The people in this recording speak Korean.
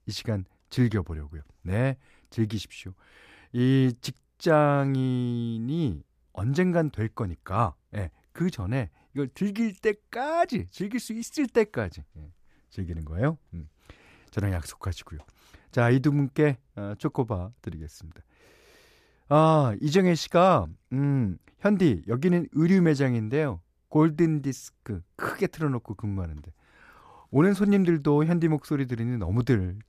이 시간 즐겨보려고요. 네, 즐기십시오. 이 직장인이 언젠간 될 거니까, 예, 네, 그 전에 이걸 즐길 때까지, 즐길 수 있을 때까지, 네, 즐기는 거예요. 음, 응. 저랑 약속하시고요. 자, 이두 분께, 초코바 드리겠습니다. 아, 이정혜 씨가 음, 현디. 여기는 의류 매장인데요. 골든 디스크 크게 틀어 놓고 근무하는데. 오는 손님들도 현디 목소리 들으니 너무들